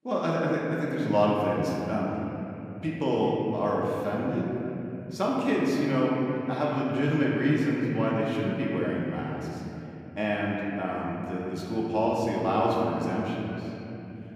Well, I, th- I, th- I think there's a lot of things. Um, people are offended. Some kids, you know, have legitimate reasons why they shouldn't be wearing masks, and um, the, the school policy allows for exemptions.